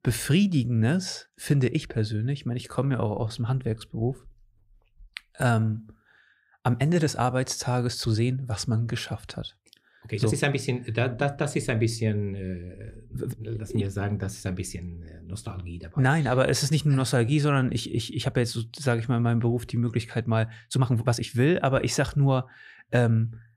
Befriedigendes, finde ich persönlich. Ich meine, ich komme ja auch aus dem Handwerksberuf, ähm, am Ende des Arbeitstages zu sehen, was man geschafft hat. Okay, das, so, ist bisschen, das, das ist ein bisschen. Das ist ein bisschen. Lassen mir ja, sagen, das ist ein bisschen Nostalgie dabei. Nein, aber es ist nicht nur Nostalgie, sondern ich, ich, ich habe jetzt, so, sage ich mal, in meinem Beruf die Möglichkeit, mal zu machen, was ich will. Aber ich sage nur, ähm,